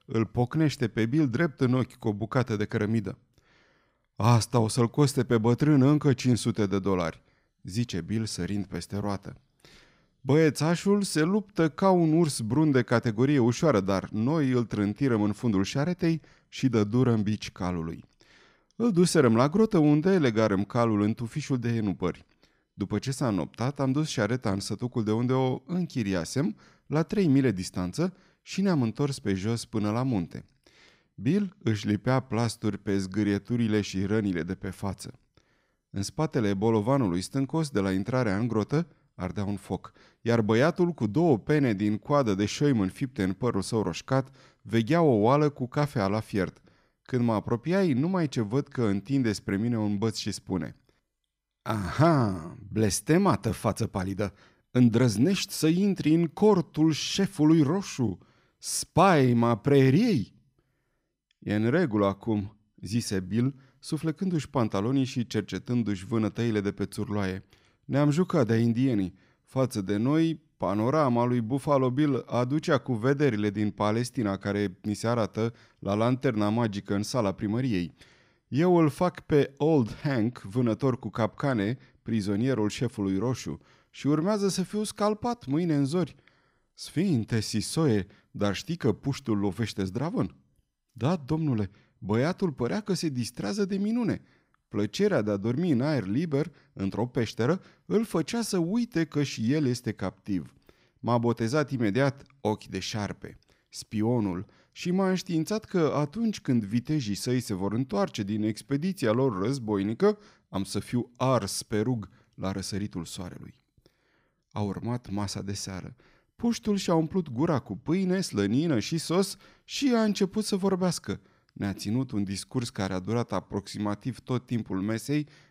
îl pocnește pe Bill drept în ochi cu o bucată de cărămidă. Asta o să-l coste pe bătrân încă 500 de dolari zice Bill sărind peste roată. Băiețașul se luptă ca un urs brun de categorie ușoară, dar noi îl trântirăm în fundul șaretei și dă dură în bici calului. Îl duserăm la grotă unde legarem calul în tufișul de enupări. După ce s-a înoptat, am dus șareta în sătucul de unde o închiriasem la 3 mile distanță și ne-am întors pe jos până la munte. Bill își lipea plasturi pe zgârieturile și rănile de pe față. În spatele bolovanului stâncos de la intrarea în grotă ardea un foc, iar băiatul cu două pene din coadă de șoim fipte în părul său roșcat veghea o oală cu cafea la fiert. Când mă apropiai, numai ce văd că întinde spre mine un băț și spune Aha, blestemată față palidă! Îndrăznești să intri în cortul șefului roșu! Spaima preeriei!" E în regulă acum," zise Bill, suflecându-și pantalonii și cercetându-și vânătăile de pe țurloaie. Ne-am jucat de indienii. Față de noi, panorama lui Buffalo Bill aducea cu vederile din Palestina care mi se arată la lanterna magică în sala primăriei. Eu îl fac pe Old Hank, vânător cu capcane, prizonierul șefului roșu, și urmează să fiu scalpat mâine în zori. Sfinte, sisoie, dar știi că puștul lovește zdravân? Da, domnule, Băiatul părea că se distrează de minune. Plăcerea de a dormi în aer liber, într-o peșteră, îl făcea să uite că și el este captiv. M-a botezat imediat ochi de șarpe, spionul, și m-a înștiințat că atunci când vitejii săi se vor întoarce din expediția lor războinică, am să fiu ars pe rug la răsăritul soarelui. A urmat masa de seară. Puștul și-a umplut gura cu pâine, slănină și sos și a început să vorbească ne-a ținut un discurs care a durat aproximativ tot timpul mesei